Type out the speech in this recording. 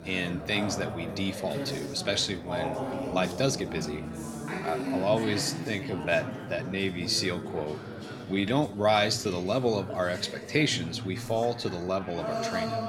and things that we default to, especially when life does get busy, I'll always think of that that Navy SEAL quote: "We don't rise to the level of our expectations; we fall to the level of our training."